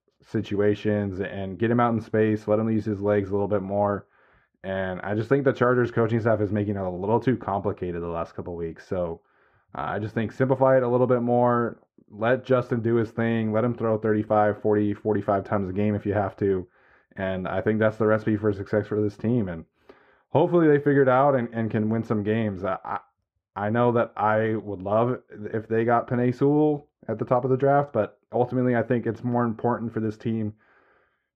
situations and get him out in space let him use his legs a little bit more and i just think the chargers coaching staff is making it a little too complicated the last couple of weeks so uh, i just think simplify it a little bit more let justin do his thing let him throw 35 40 45 times a game if you have to and i think that's the recipe for success for this team and hopefully they figured out and, and can win some games i, I know that i would love if they got panay sul at the top of the draft, but ultimately, I think it's more important for this team